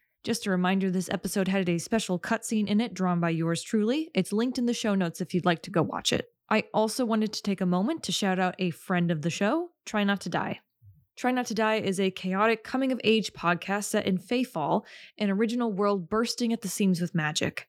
Just a reminder: this episode had a special cutscene in it, drawn by yours truly. It's linked in the show notes if you'd like to go watch it. I also wanted to take a moment to shout out a friend of the show. Try not to die. Try not to die is a chaotic coming-of-age podcast set in Feyfall, an original world bursting at the seams with magic.